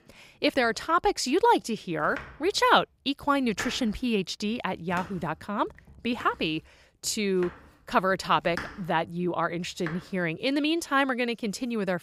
If there are topics you'd like to hear, reach out equine nutritionphd at yahoo.com be happy to cover a topic that you are interested in hearing. In the meantime, we're going to continue with our